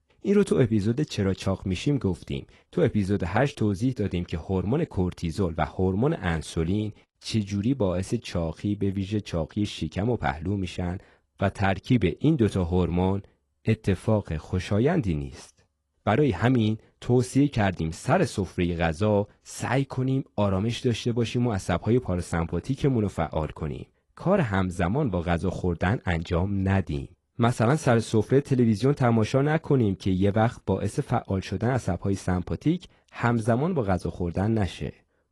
این رو تو اپیزود چرا چاق میشیم گفتیم تو اپیزود 8 توضیح دادیم که هورمون کورتیزول و هورمون انسولین چجوری باعث چاقی به ویژه چاقی شکم و پهلو میشن و ترکیب این دوتا هورمون اتفاق خوشایندی نیست. برای همین توصیه کردیم سر سفره غذا سعی کنیم آرامش داشته باشیم و عصبهای پاراسمپاتیکمون رو فعال کنیم. کار همزمان با غذا خوردن انجام ندیم. مثلا سر سفره تلویزیون تماشا نکنیم که یه وقت باعث فعال شدن عصبهای سمپاتیک همزمان با غذا خوردن نشه.